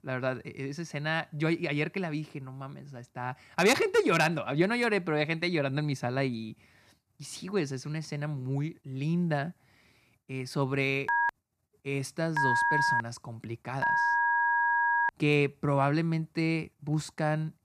la verdad esa escena yo a- ayer que la vi dije, no mames la está había gente llorando yo no lloré pero había gente llorando en mi sala y, y sí güey. es una escena muy linda eh, sobre estas dos personas complicadas que probablemente buscan